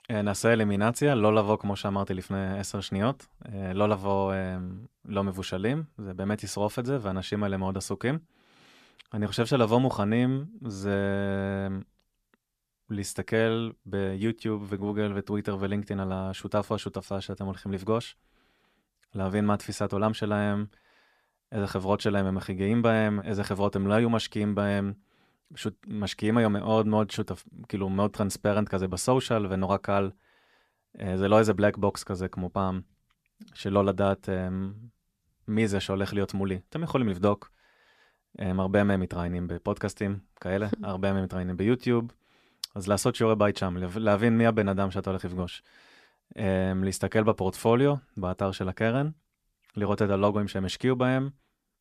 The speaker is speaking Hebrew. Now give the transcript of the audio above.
נעשה אלימינציה, לא לבוא כמו שאמרתי לפני 10 שניות. לא לבוא לא מבושלים, זה באמת ישרוף את זה ואנשים האלה מאוד עסוקים. אני חושב שלבוא מוכנים זה... להסתכל ביוטיוב וגוגל וטוויטר ולינקדאין על השותף או השותפה שאתם הולכים לפגוש, להבין מה תפיסת עולם שלהם, איזה חברות שלהם הם הכי גאים בהם, איזה חברות הם לא היו משקיעים בהם, פשוט משקיעים היום מאוד מאוד שותף, כאילו מאוד טרנספרנט כזה בסושיאל ונורא קל, זה לא איזה בלאק בוקס כזה כמו פעם, שלא לדעת מי זה שהולך להיות מולי, אתם יכולים לבדוק, הרבה מהם מתראיינים בפודקאסטים כאלה, הרבה מהם מתראיינים ביוטיוב, אז לעשות שיעורי בית שם, להבין מי הבן אדם שאתה הולך לפגוש. להסתכל בפורטפוליו, באתר של הקרן, לראות את הלוגוים שהם השקיעו בהם,